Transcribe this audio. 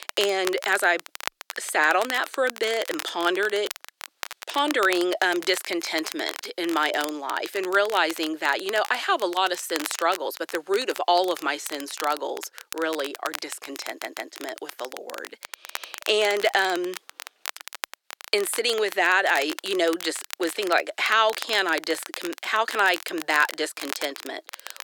And as I sat on that for a bit and pondered it, pondering um, discontentment in my own life and realizing that, you know, I have a lot of sin struggles, but the root of all of my sin struggles really are discontentment with the Lord. And, um, and sitting with that i you know just was thinking like how can i discom- how can i combat discontentment